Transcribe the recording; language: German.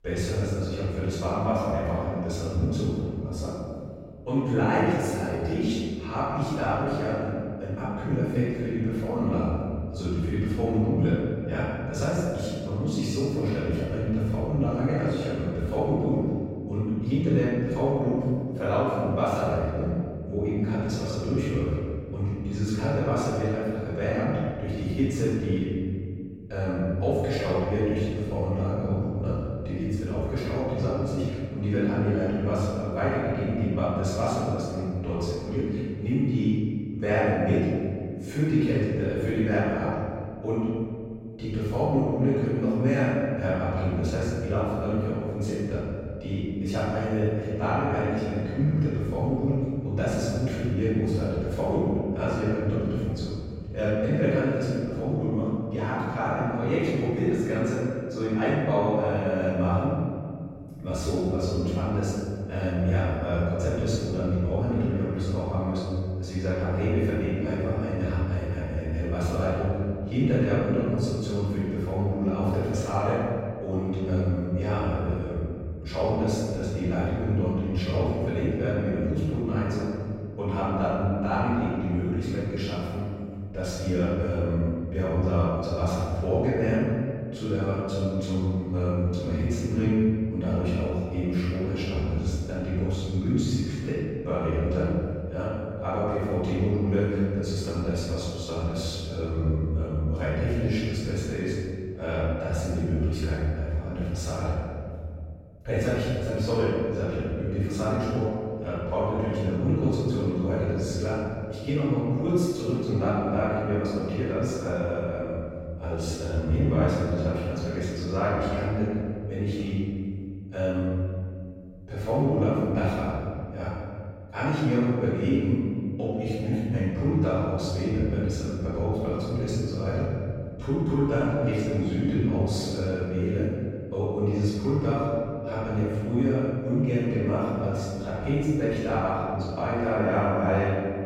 besseres, also ich habe für das Warmwasser einfach eine bessere Nutzung von Wasser. Und gleichzeitig habe ich dadurch ja einen Abkühleffekt für die PV-Anlagen, also für die PV-Module. Ja. Das heißt, ich, man muss sich so vorstellen, ich habe meine PV-Anlage, also ich habe mein PV-Modul und hinter der PV-Modul verlaufen Wasserleitungen, wo eben kaltes Wasser durchläuft. Und dieses kalte Wasser wird einfach erwärmt durch die Hitze, die ähm, Aufgestaut wird durch die PV-Anlage auch noch. Die jetzt wird aufgestaut, die sammelt sich und die wird an die Leitung Wasser weitergegeben. Die, das Wasser, was dann dort zirkuliert, nimmt die Wärme mit für die, Kälte, für die Wärme ab und die PV-Module können noch mehr Wärme abgeben. Das heißt, die laufen dadurch auch effizienter. Ich habe hab damit eigentlich eine Kühlung der PV-Module und das ist gut für den Wirkungsgrad der PV-Module. Also, ich habe eine doppelte Funktion. Ähm, entweder kann ich das mit PV-Modul machen. Wir haben gerade ein Projekt, wo wir das Ganze so in Eigenbau äh, machen, was so was so ein spannendes ähm, ja, äh, Konzept ist, wo dann die Bauherren natürlich auch Lust drauf haben müssen, dass wir gesagt haben: Hey, wir verlegen einfach eine, eine Wasserleitung hinter der Unterkonstruktion für die PV-Module auf der Fassade und ähm, ja, äh, schauen, dass, dass die Leitungen dort in Schlaufen verlegt werden wie eine Fußbodenheizung und haben dann damit eben die Möglichkeit geschaffen. Dass wir ähm, ja, unser, unser Wasser vorgewärmt zu der, zum, zum, ähm, zum Erhitzen bringen und dadurch auch eben Strom ersparen. Das ist dann die kostengünstigste Variante. Ja. Aber PVT-Module, das ist dann das, was sozusagen das ähm, ähm, rein technisch das Beste ist. Äh, das sind die Möglichkeiten einfach an der Fassade. Jetzt habe, ich, jetzt habe ich, sorry, jetzt habe ich über die Fassade gesprochen, da brauche ich natürlich eine Unterkonstruktion und so weiter, das ist klar. Ich gehe nochmal kurz zurück zum Dach, weil da habe ich mir was notiert als, äh, als äh, Hinweis und das habe ich ganz vergessen zu sagen. Ich kann denn, wenn ich die ähm, Performmodule auf dem Dach habe, kann ja, ich mir auch überlegen, ob ich nicht ein Pultdach auswähle, wenn das dann bei zulässt und so weiter, Pultdach Richtung Süden auswähle äh, und dieses Pultdach hat man ja früher ungern gemacht als Trapezblechdach und so weiter. Ja, weil